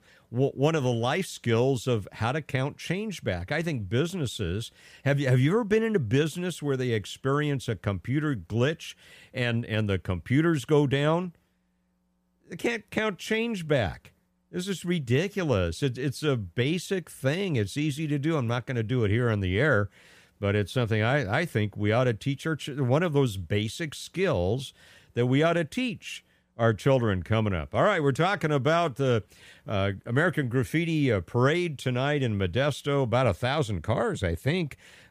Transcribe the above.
One of the life skills of how to count change back. I think businesses have you. Have you ever been in a business where they experience a computer glitch and and the computers go down? They can't count change back. This is ridiculous. It's it's a basic thing. It's easy to do. I'm not going to do it here on the air, but it's something I I think we ought to teach. Our, one of those basic skills that we ought to teach our children coming up all right we're talking about the uh, american graffiti uh, parade tonight in modesto about a thousand cars i think